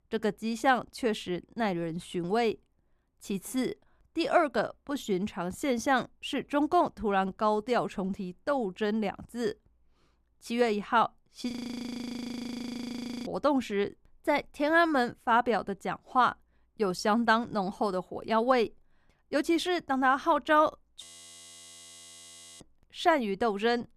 这个迹象确实耐人寻味。其次，第二个不寻常现象是中共突然高调重提“斗争两”两字。七月一号，习活动时在天安门发表的讲话有相当浓厚的火药味，尤其是当他号召全、善于斗争